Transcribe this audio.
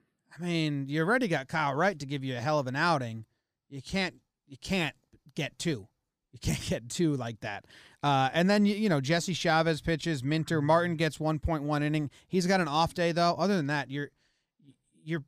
I mean you already got Kyle Wright to give you a hell of an outing. You can't you can't get two. You can't get two like that. Uh, and then you, you know Jesse Chavez pitches. Minter Martin gets one point one inning. He's got an off day though. Other than that, your your